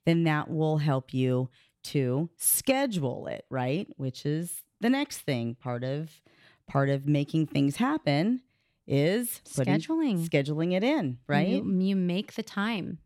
then that will help you to schedule it right which is the next thing part of part of making things happen is putting, scheduling scheduling it in right? You, you make the time.